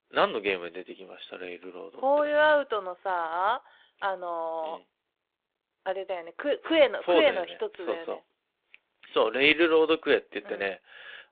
何のゲームに出てきました、レイルロード。ホールアウトのさ、あのーうん、あれだよね、クエの、ね、クエの一つだよね。そう,そう,そうレイルロードクエって言ってね、うん